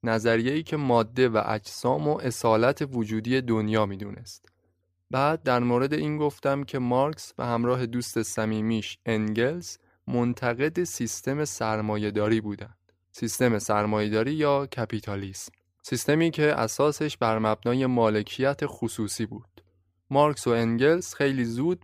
نظریه ای که ماده و اجسام و اصالت وجودی دنیا می دونست. بعد در مورد این گفتم که مارکس به همراه دوست سمیمیش انگلس منتقد سیستم سرمایهداری بودن. سیستم سرمایهداری یا کپیتالیسم سیستمی که اساسش بر مبنای مالکیت خصوصی بود مارکس و انگلس خیلی زود